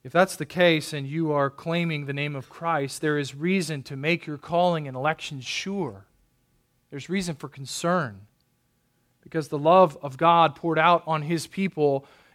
If that's the case and you are claiming the name of Christ, there is reason to make your calling and election sure. There's reason for concern because the love of God poured out on his people